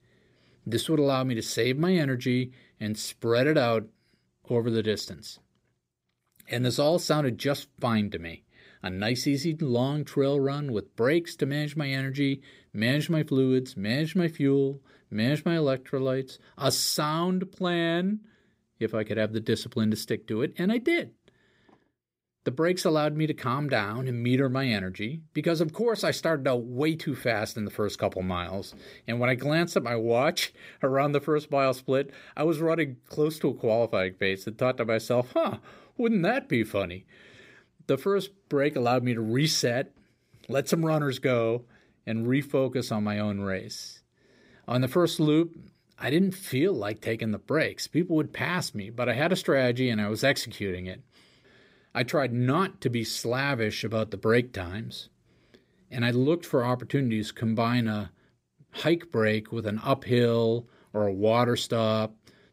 This would allow me to save my energy and spread it out over the distance. And this all sounded just fine to me. A nice, easy, long trail run with brakes to manage my energy, manage my fluids, manage my fuel, manage my electrolytes, a sound plan if I could have the discipline to stick to it. And I did. The brakes allowed me to calm down and meter my energy, because of course I started out way too fast in the first couple miles, and when I glanced at my watch around the first mile split, I was running close to a qualifying pace and thought to myself, huh, wouldn't that be funny? The first break allowed me to reset, let some runners go, and refocus on my own race. On the first loop, I didn't feel like taking the brakes. People would pass me, but I had a strategy and I was executing it i tried not to be slavish about the break times and i looked for opportunities to combine a hike break with an uphill or a water stop